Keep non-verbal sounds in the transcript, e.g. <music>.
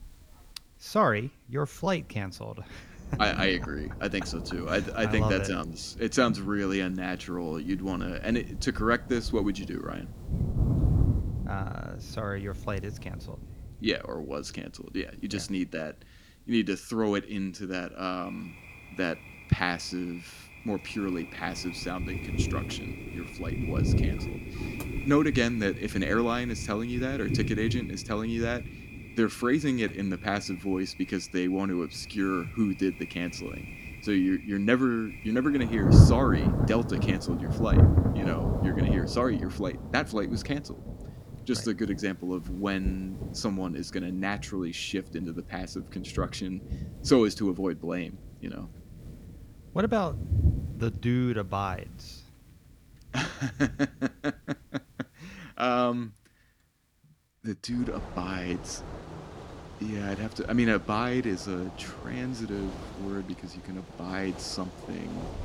sorry your flight canceled <laughs> I, I agree i think so too i, I, I think that it. sounds it sounds really unnatural you'd want to and it, to correct this what would you do ryan uh sorry your flight is canceled yeah or was canceled yeah you just yeah. need that you need to throw it into that um that passive more purely passive sounding construction your flight mm-hmm. was canceled note again that if an airline is telling you that or a ticket agent is telling you that they're phrasing it in the passive voice because they want to obscure who did the canceling. So you're you're never you're never going to hear "Sorry, Delta canceled your flight." You know you're going to hear "Sorry, your flight that flight was canceled." Just right. a good example of when someone is going to naturally shift into the passive construction so as to avoid blame. You know, what about the dude abides? <laughs> um, the dude abides. Yeah, I'd have to. I mean, abide is a transitive word because you can abide something.